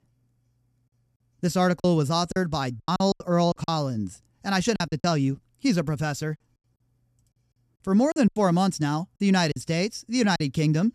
This article was authored by Donald Earl Collins, and I shouldn't have to tell you, he's a professor. For more than four months now, the United States, the United Kingdom,